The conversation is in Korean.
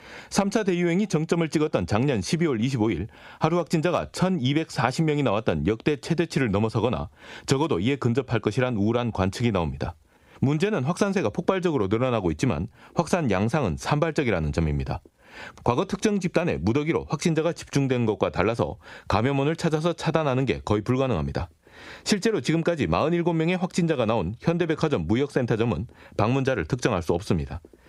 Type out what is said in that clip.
3차 대유행이 정점을 찍었던 작년 12월 25일 하루 확진자가 1,240명이 나왔던 역대 최대치를 넘어서거나 적어도 이에 근접할 것이란 우울한 관측이 나옵니다. 문제는 확산세가 폭발적으로 늘어나고 있지만 확산 양상은 산발적이라는 점입니다. 과거 특정 집단의 무더기로 확진자가 집중된 것과 달라서 감염원을 찾아서 차단하는 게 거의 불가능합니다. 실제로 지금까지 47명의 확진자가 나온 현대백화점 무역센터 점은 방문자를 특정할 수 없습니다.